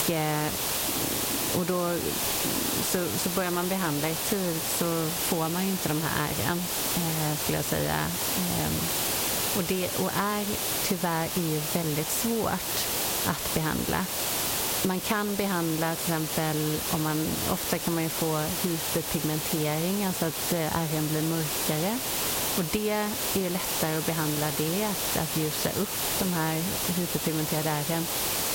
eh, och då så, så börjar man behandla i tid så får man ju inte de här ärren, eh, skulle jag säga. Eh, och, det, och är tyvärr, är ju väldigt svårt att behandla. Man kan behandla, till exempel, om man, ofta kan man ju få hyperpigmentering, alltså att ärren blir mörkare. Och det är ju lättare att behandla det, att, att ljusa upp de här hyperpigmenterade ärren.